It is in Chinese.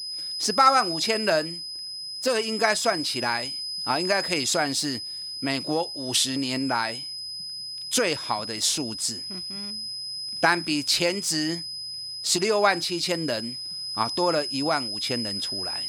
。十八万五千人，这个应该算起来啊，应该可以算是美国五十年来最好的数字。但比前值十六万七千人。啊，多了一万五千人出来